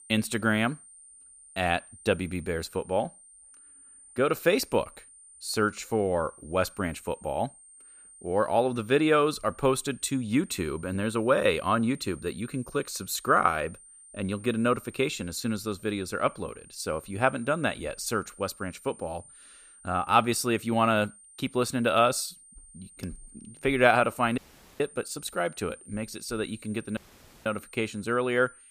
Instagram at WB Bears Football. Go to Facebook. Search for West Branch Football. Or all of the videos are posted to YouTube. And there's a way on YouTube that you can click subscribe. And you'll get a notification as soon as those videos are uploaded. So if you haven't done that yet, search West Branch Football. Uh, obviously, if you want to keep listening to us, you can figure out how to find it, but subscribe to it. It makes it so that you can get the notifications earlier.